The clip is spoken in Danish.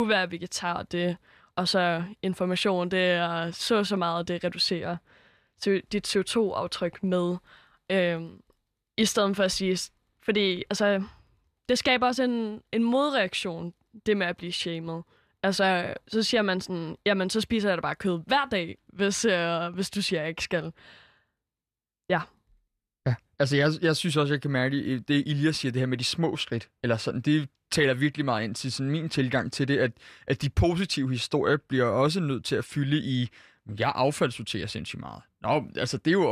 være vegetar, det, og så information, det er så så meget, det reducerer dit CO2-aftryk med. Øhm, I stedet for at sige, fordi altså, det skaber også en, en modreaktion det med at blive shamed. Altså, øh, så siger man sådan, jamen, så spiser jeg da bare kød hver dag, hvis, øh, hvis du siger, at jeg ikke skal. Ja. Ja, altså, jeg, jeg synes også, jeg kan mærke, at det, I lige siger det her med de små skridt, eller sådan, det taler virkelig meget ind til sådan, min tilgang til det, at, at de positive historier bliver også nødt til at fylde i, jeg affaldsorterer sindssygt meget. Nå, no, altså det er jo